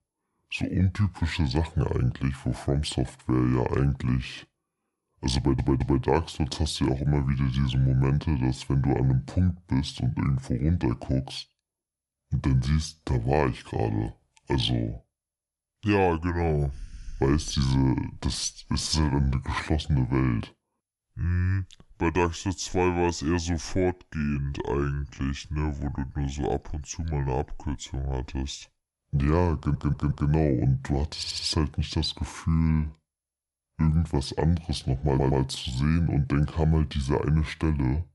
so untypische Sachen eigentlich, wo From Software ja eigentlich, also bei Dark Souls hast du ja auch immer wieder diese Momente, dass wenn du an einem Punkt bist und irgendwo runterguckst und dann siehst, da war ich gerade. Also. Ja, genau. Weiß, diese das ist halt eine geschlossene Welt. Mhm. Bei Darkstar 2 war es eher so fortgehend eigentlich, ne, wo du nur so ab und zu mal eine Abkürzung hattest. Ja, genau und du hattest halt nicht das Gefühl, irgendwas anderes noch mal zu sehen und dann kam halt diese eine Stelle.